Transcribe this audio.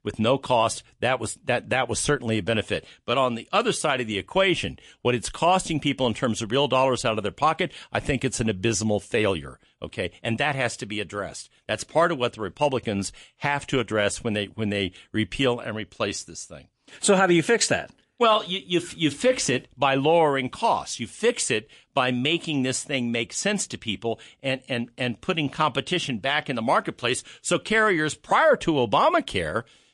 with no cost, that was, that, that was certainly a benefit. But on the other side of the equation, what it's costing people in terms of real dollars out of their pocket, I think it's an abysmal failure, okay? And that has to be addressed. That's part of what the Republicans have to address when they when they repeal and replace this thing. So how do you fix that? well, you, you, you fix it by lowering costs. you fix it by making this thing make sense to people and, and, and putting competition back in the marketplace. so carriers, prior to obamacare,